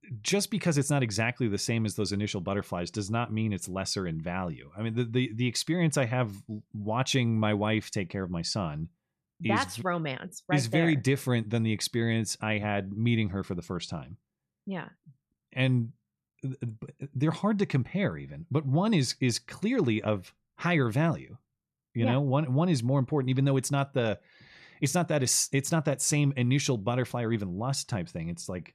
just because it's not exactly the same as those initial butterflies does not mean it's lesser in value. I mean the the, the experience I have watching my wife take care of my son that's is, romance right is there. very different than the experience I had meeting her for the first time. Yeah. And they're hard to compare even but one is is clearly of higher value you yeah. know one one is more important even though it's not the it's not that it's not that same initial butterfly or even lust type thing it's like